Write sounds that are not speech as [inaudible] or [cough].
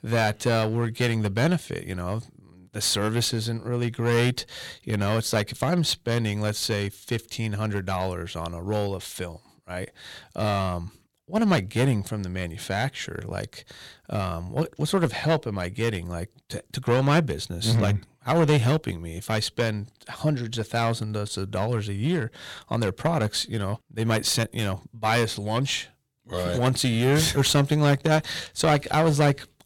that uh, we're getting the benefit you know the service isn't really great, you know. It's like if I'm spending, let's say, fifteen hundred dollars on a roll of film, right? Um, what am I getting from the manufacturer? Like, um, what what sort of help am I getting? Like, to, to grow my business, mm-hmm. like, how are they helping me? If I spend hundreds of thousands of dollars a year on their products, you know, they might send you know buy us lunch right. once a year [laughs] or something like that. So I I was like.